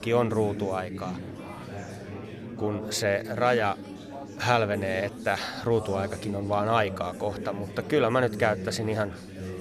on ruutuaikaa, kun se raja hälvenee, että ruutuaikakin on vaan aikaa kohta. Mutta kyllä mä nyt käyttäisin ihan,